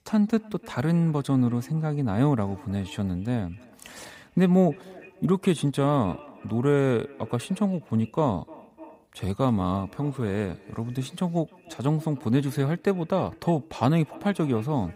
듯또 다른 버전으로 생각이 나요.라고 보내주셨는데 근데 뭐 이렇게 진짜 노래, 아까 신청곡 보니까 제가 막 평소에 여러분들 신청곡 자정송 보내주세요 할 때보다 더 반응이 폭발적이어서